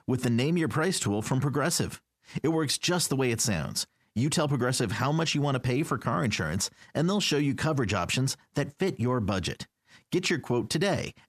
with the Name Your Price tool from Progressive. It works just the way it sounds. You tell Progressive how much you want to pay for car insurance, and they'll show you coverage options that fit your budget. Get your quote today